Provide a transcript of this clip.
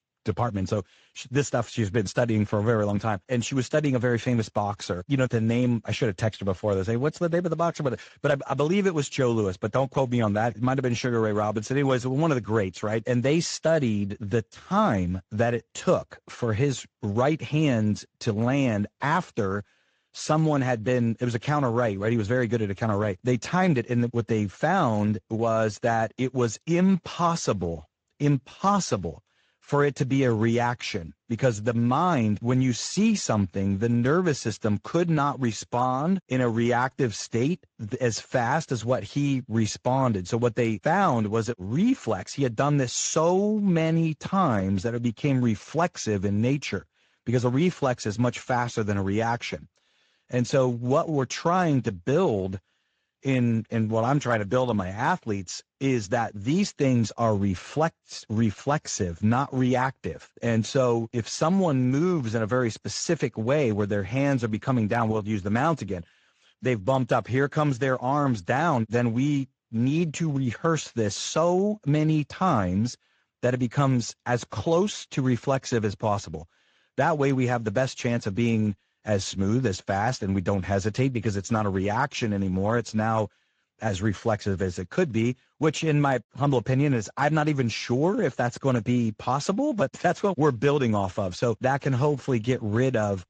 Department. So this stuff she's been studying for a very long time, and she was studying a very famous boxer. You know the name. I should have texted her before. They say what's the name of the boxer? But but I, I believe it was Joe Lewis. But don't quote me on that. It might have been Sugar Ray Robinson. Anyways, one of the greats, right? And they studied the time that it took for his right hand to land after someone had been. It was a counter right, right? He was very good at a counter right. They timed it, and what they found was that it was impossible, impossible for it to be a reaction because the mind when you see something the nervous system could not respond in a reactive state as fast as what he responded so what they found was it reflex he had done this so many times that it became reflexive in nature because a reflex is much faster than a reaction and so what we're trying to build in, in what I'm trying to build on my athletes is that these things are reflex reflexive, not reactive. And so, if someone moves in a very specific way, where their hands are becoming down, we'll use the mount again. They've bumped up. Here comes their arms down. Then we need to rehearse this so many times that it becomes as close to reflexive as possible. That way, we have the best chance of being. As smooth as fast, and we don't hesitate because it's not a reaction anymore. it's now as reflexive as it could be, which in my humble opinion is I'm not even sure if that's going to be possible, but that's what we're building off of. so that can hopefully get rid of